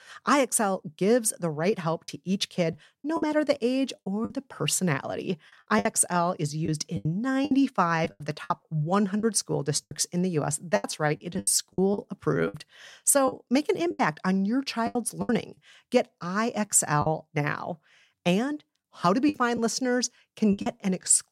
IXL gives the right help to each kid, no matter the age or the personality. IXL is used in 95 of the top 100 school districts in the U.S. That's right, it is school approved. So make an impact on your child's learning. Get IXL now. And how to be fine listeners can get an